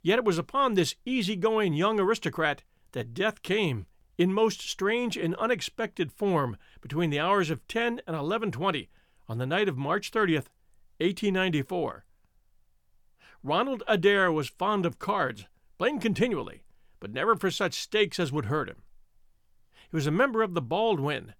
yet it was upon this easy going young aristocrat that death came in most strange and unexpected form between the hours of 10 and 11:20 on the night of March 30th, 1894. Ronald Adair was fond of cards, playing continually, but never for such stakes as would hurt him. He was a member of the Baldwin,